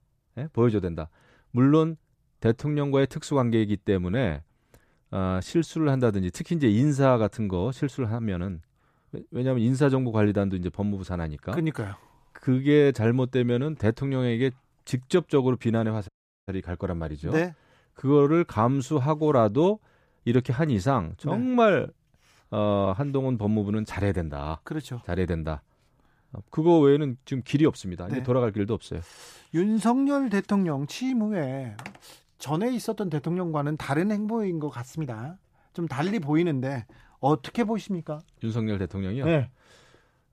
예, 보여줘야 된다. 물론 대통령과의 특수 관계이기 때문에 아, 어, 실수를 한다든지, 특히 이제 인사 같은 거 실수를 하면은, 왜냐면 하 인사정보관리단도 이제 법무부 산하니까. 그니까요. 그게 잘못되면은 대통령에게 직접적으로 비난의 화살이 갈 거란 말이죠. 네. 그거를 감수하고라도 이렇게 한 이상 정말, 네. 어, 한동훈 법무부는 잘해야 된다. 그렇죠. 잘해야 된다. 그거 외에는 지금 길이 없습니다. 네. 이제 돌아갈 길도 없어요. 윤석열 대통령 취임 후에 전에 있었던 대통령과는 다른 행보인 것 같습니다. 좀 달리 보이는데, 어떻게 보십니까 윤석열 대통령이요? 네.